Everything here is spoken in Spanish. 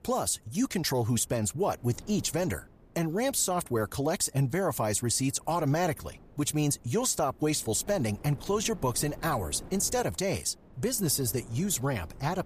Plus, you control who spends what with each vendor. And RAMP software collects and verifies receipts automatically, which means you'll stop wasteful spending and close your books in hours instead of days. Businesses that use RAMP add